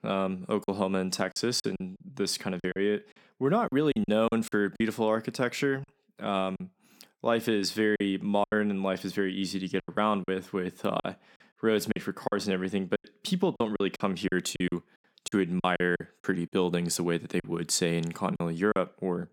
um, oklahoma and texas and this kind of area we're not really known for beautiful architecture um, life is very modern, and life is very easy to get around with. With uh, roads made for cars and everything, but people don't really come here to to admire pretty buildings the way that they would say in continental Europe or